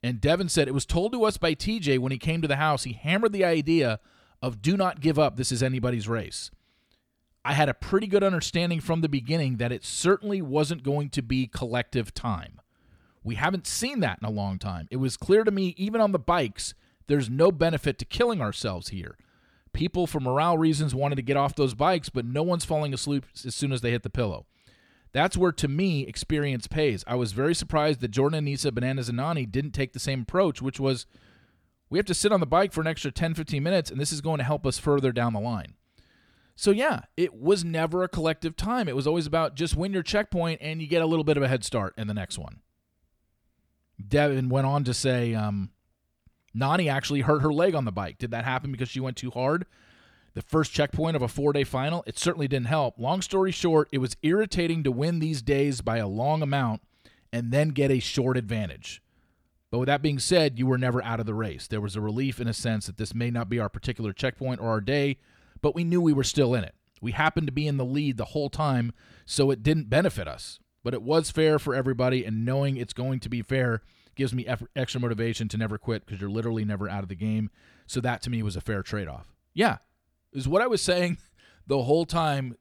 And Devin said, It was told to us by TJ when he came to the house, he hammered the idea of do not give up. This is anybody's race. I had a pretty good understanding from the beginning that it certainly wasn't going to be collective time. We haven't seen that in a long time. It was clear to me, even on the bikes, there's no benefit to killing ourselves here. People, for morale reasons, wanted to get off those bikes, but no one's falling asleep as soon as they hit the pillow. That's where, to me, experience pays. I was very surprised that Jordan and Nisa Bananas and Nani didn't take the same approach, which was we have to sit on the bike for an extra 10, 15 minutes, and this is going to help us further down the line. So, yeah, it was never a collective time. It was always about just win your checkpoint and you get a little bit of a head start in the next one. Devin went on to say um, Nani actually hurt her leg on the bike. Did that happen because she went too hard? The first checkpoint of a four day final, it certainly didn't help. Long story short, it was irritating to win these days by a long amount and then get a short advantage. But with that being said, you were never out of the race. There was a relief in a sense that this may not be our particular checkpoint or our day. But we knew we were still in it. We happened to be in the lead the whole time, so it didn't benefit us. But it was fair for everybody, and knowing it's going to be fair gives me extra motivation to never quit because you're literally never out of the game. So that to me was a fair trade off. Yeah, is what I was saying the whole time